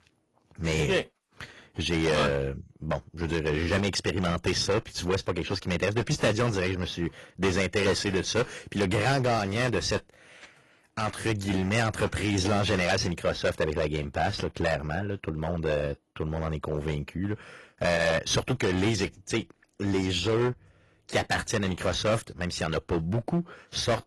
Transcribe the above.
Mais okay. j'ai... Ouais. Euh, bon, je veux dire, j'ai jamais expérimenté ça, puis tu vois, c'est pas quelque chose qui m'intéresse. Depuis Stadion, on dirait que je me suis désintéressé de ça, puis le grand gagnant de cette... Entre guillemets, entreprise là, en général, c'est Microsoft avec la Game Pass, là, clairement. Là, tout, le monde, euh, tout le monde en est convaincu. Là. Euh, surtout que les, les jeux qui appartiennent à Microsoft, même s'il n'y en a pas beaucoup,